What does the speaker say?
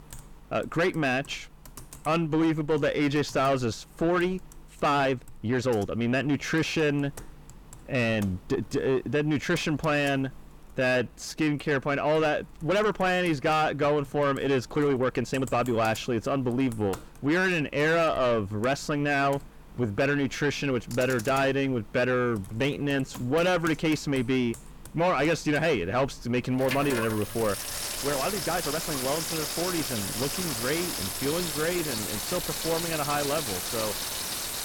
great match. Unbelievable that AJ Styles is forty-five years old. I mean, that nutrition and d- d- that nutrition plan, that skincare plan, all that whatever plan he's got going for him, it is clearly working. Same with Bobby Lashley. It's unbelievable. We are in an era of wrestling now with better nutrition, with better dieting, with better maintenance, whatever the case may be. More, I guess, you know, hey, it helps making more money than ever before. Where a lot of these guys are wrestling well into their 40s and looking great and feeling great and, and still performing at a high level. So,